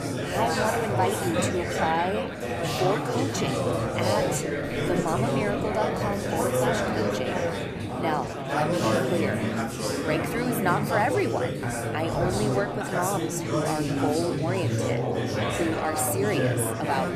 i want to invite you to apply for coaching at themamamiracle.com forward slash coaching now let me be clear breakthrough is not for everyone I only work with moms who are goal oriented, who are serious about